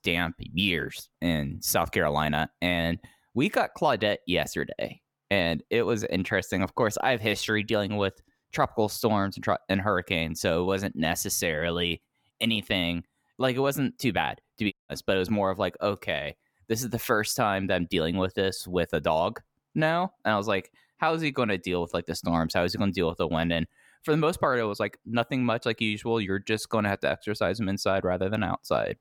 damp years in south carolina and we got claudette yesterday and it was interesting of course i have history dealing with tropical storms and, tro- and hurricanes so it wasn't necessarily anything like it wasn't too bad to be honest but it was more of like okay this is the first time that i'm dealing with this with a dog now and i was like how is he going to deal with like the storms how is he going to deal with the wind and for the most part it was like nothing much like usual you're just going to have to exercise them inside rather than outside